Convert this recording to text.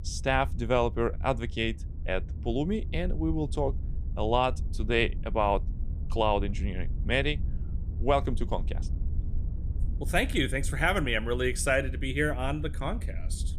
staff developer advocate at pulumi and we will talk a lot today about cloud engineering amati welcome to concast well thank you thanks for having me i'm really excited to be here on the concast